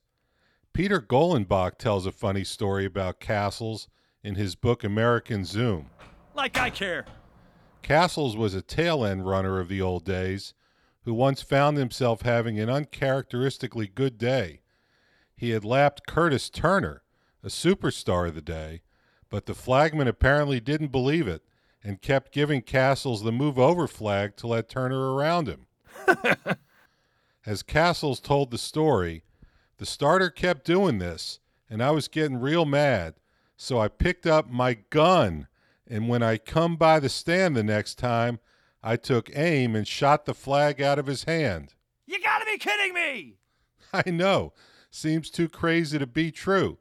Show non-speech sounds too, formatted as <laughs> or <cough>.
Peter Golenbach tells a funny story about Castles in his book American Zoom. Like I care. Castles was a tail end runner of the old days who once found himself having an uncharacteristically good day. He had lapped Curtis Turner, a superstar of the day, but the flagman apparently didn't believe it and kept giving Castles the move over flag to let Turner around him. <laughs> As Castles told the story, the starter kept doing this and I was getting real mad. So I picked up my gun and when I come by the stand the next time, I took aim and shot the flag out of his hand. You got to be kidding me. I know, seems too crazy to be true.